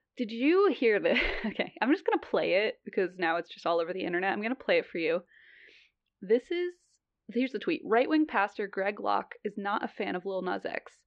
Did you hear this? Okay, I'm just gonna play it because now it's just all over the internet. I'm gonna play it for you. This is here's the tweet. Right wing pastor Greg Locke is not a fan of Lil Nas X.